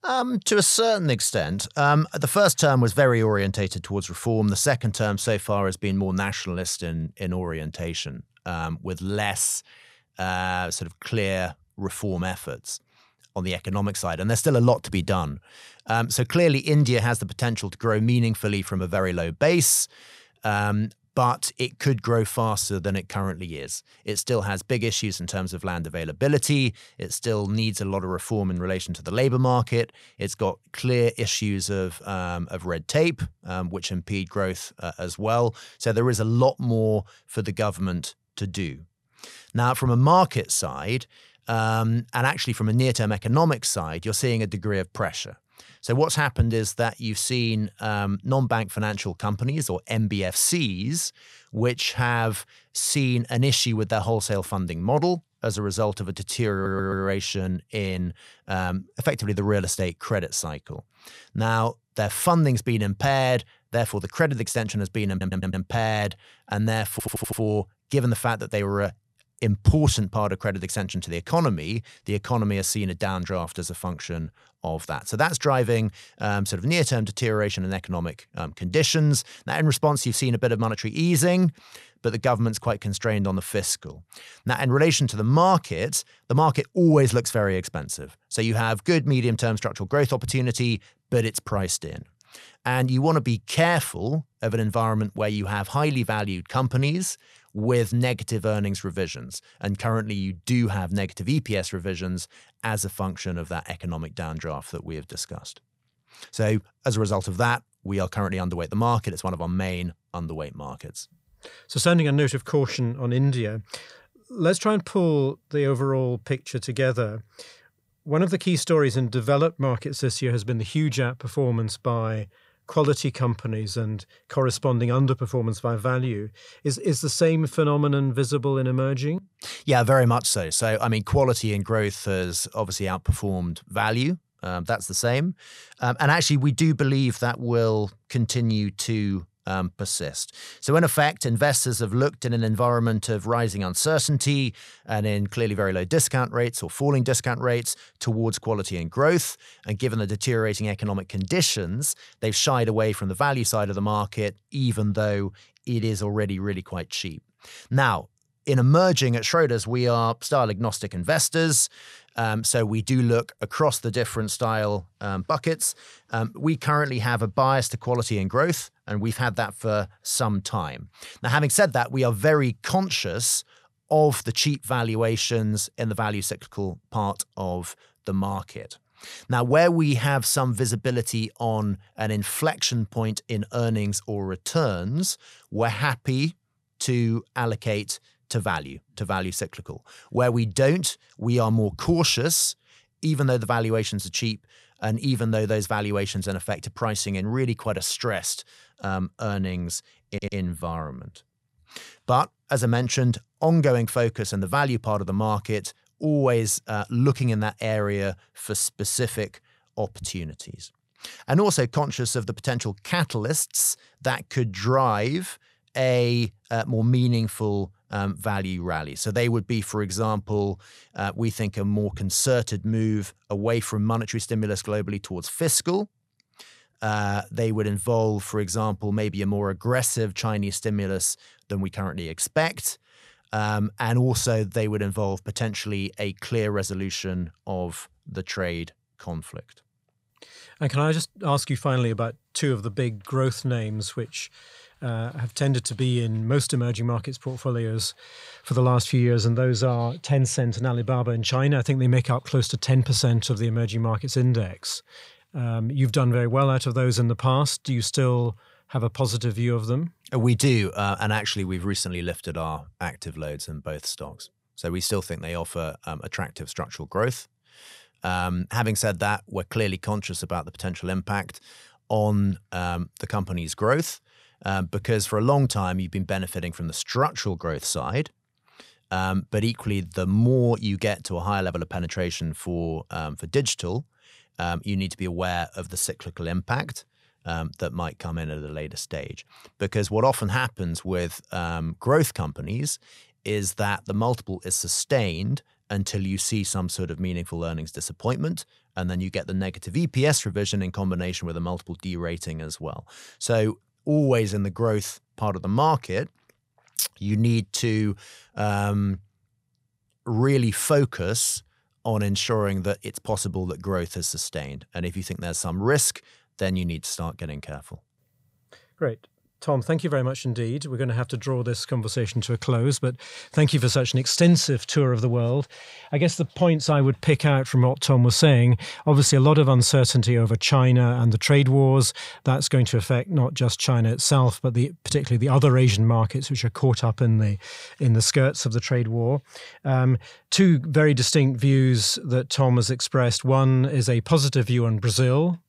to a certain extent, um, the first term was very orientated towards reform. The second term, so far, has been more nationalist in in orientation, um, with less uh, sort of clear reform efforts on the economic side. And there's still a lot to be done. Um, so clearly, India has the potential to grow meaningfully from a very low base. Um, but it could grow faster than it currently is. It still has big issues in terms of land availability. It still needs a lot of reform in relation to the labor market. It's got clear issues of, um, of red tape, um, which impede growth uh, as well. So there is a lot more for the government to do. Now, from a market side, um, and actually from a near term economic side, you're seeing a degree of pressure so what's happened is that you've seen um, non-bank financial companies or mbfc's which have seen an issue with their wholesale funding model as a result of a deterioration in um, effectively the real estate credit cycle. now their funding's been impaired, therefore the credit extension has been impaired, and therefore given the fact that they were an important part of credit extension to the economy, the economy has seen a downdraft as a function. Of that. So that's driving um, sort of near term deterioration in economic um, conditions. Now, in response, you've seen a bit of monetary easing, but the government's quite constrained on the fiscal. Now, in relation to the market, the market always looks very expensive. So you have good medium term structural growth opportunity, but it's priced in. And you want to be careful of an environment where you have highly valued companies with negative earnings revisions. And currently, you do have negative EPS revisions as a function of that economic downdraft that we have discussed. So as a result of that, we are currently underweight the market. It's one of our main underweight markets. So sending a note of caution on India, let's try and pull the overall picture together. One of the key stories in developed markets this year has been the huge outperformance by quality companies and corresponding underperformance by value is is the same phenomenon visible in emerging yeah very much so so i mean quality and growth has obviously outperformed value um, that's the same um, and actually we do believe that will continue to um, persist. So, in effect, investors have looked in an environment of rising uncertainty and in clearly very low discount rates or falling discount rates towards quality and growth. And given the deteriorating economic conditions, they've shied away from the value side of the market, even though it is already really quite cheap. Now, in emerging at Schroeder's, we are style agnostic investors. Um, so we do look across the different style um, buckets. Um, we currently have a bias to quality and growth, and we've had that for some time. Now, having said that, we are very conscious of the cheap valuations in the value cyclical part of the market. Now, where we have some visibility on an inflection point in earnings or returns, we're happy to allocate. To value, to value cyclical. Where we don't, we are more cautious, even though the valuations are cheap, and even though those valuations, in effect, are pricing in really quite a stressed um, earnings environment. But as I mentioned, ongoing focus and the value part of the market, always uh, looking in that area for specific opportunities. And also conscious of the potential catalysts that could drive a, a more meaningful. Um, value rally. So they would be, for example, uh, we think a more concerted move away from monetary stimulus globally towards fiscal. Uh, they would involve, for example, maybe a more aggressive Chinese stimulus than we currently expect. Um, and also, they would involve potentially a clear resolution of the trade conflict. And can I just ask you finally about two of the big growth names which. Uh, have tended to be in most emerging markets portfolios for the last few years, and those are Tencent and Alibaba in China. I think they make up close to 10% of the emerging markets index. Um, you've done very well out of those in the past. Do you still have a positive view of them? We do, uh, and actually, we've recently lifted our active loads in both stocks. So we still think they offer um, attractive structural growth. Um, having said that, we're clearly conscious about the potential impact on um, the company's growth. Um, because for a long time you've been benefiting from the structural growth side, um, but equally the more you get to a higher level of penetration for um, for digital, um, you need to be aware of the cyclical impact um, that might come in at a later stage. Because what often happens with um, growth companies is that the multiple is sustained until you see some sort of meaningful earnings disappointment, and then you get the negative EPS revision in combination with a multiple derating as well. So. Always in the growth part of the market, you need to um, really focus on ensuring that it's possible that growth is sustained. And if you think there's some risk, then you need to start getting careful. Great. Tom, thank you very much indeed. We're going to have to draw this conversation to a close, but thank you for such an extensive tour of the world. I guess the points I would pick out from what Tom was saying: obviously, a lot of uncertainty over China and the trade wars. That's going to affect not just China itself, but the, particularly the other Asian markets, which are caught up in the in the skirts of the trade war. Um, two very distinct views that Tom has expressed. One is a positive view on Brazil.